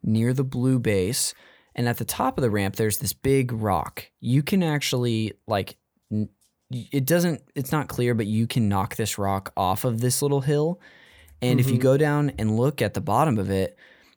near the blue base. And at the top of the ramp, there's this big rock. You can actually, like, n- it doesn't, it's not clear, but you can knock this rock off of this little hill. And mm-hmm. if you go down and look at the bottom of it,